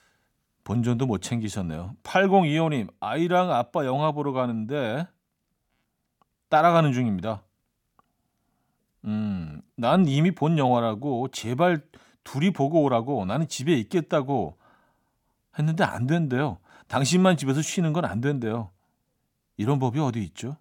본전도 못 챙기셨네요. 8025님, 아이랑 아빠 영화 보러 가는데, 따라가는 중입니다. 음, 난 이미 본 영화라고, 제발 둘이 보고 오라고, 나는 집에 있겠다고 했는데 안 된대요. 당신만 집에서 쉬는 건안 된대요. 이런 법이 어디 있죠?